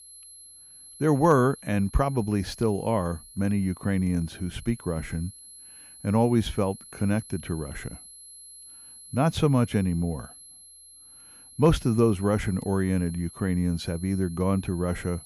There were, and probably still are, many Ukrainians who speak Russian and always felt connected to Russia. Not so much anymore. Most of those Russian oriented Ukrainians have either gone to Russia